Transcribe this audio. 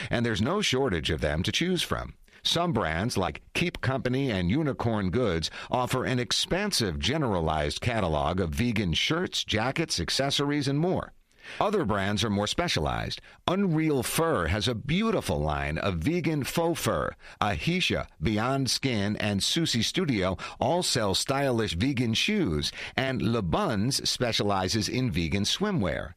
and there's no shortage of them to choose from. Some brands like Keep Company and Unicorn Goods offer an expansive generalized catalog of vegan shirts, jackets, accessories, and more. Other brands are more specialized. Unreal Fur has a beautiful line of vegan faux fur. Ahisha, Beyond Skin, and Susie Studio all sell stylish vegan shoes, and Le Buns specializes in vegan swimwear.